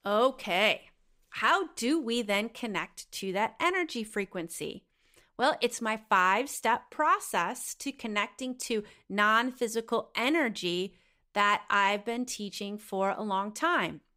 Okay, how do we then connect to that energy frequency? Well, it's my five step process to connecting to non physical energy that i've been teaching for a long time